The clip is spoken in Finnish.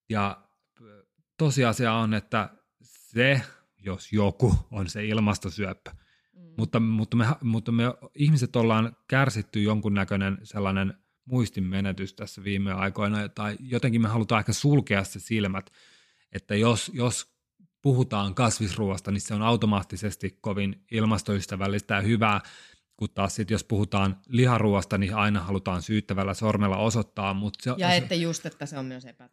Ja tosiasia on, että se jos joku on se ilmastosyöpä. Mm. Mutta, mutta, mutta, me, ihmiset ollaan kärsitty jonkun näköinen sellainen muistimenetys tässä viime aikoina, tai jotenkin me halutaan ehkä sulkea se silmät, että jos, jos puhutaan kasvisruoasta, niin se on automaattisesti kovin ilmastoystävällistä ja hyvää, kun taas sitten jos puhutaan liharuoasta, niin aina halutaan syyttävällä sormella osoittaa. Mutta se, ja että just, että se on myös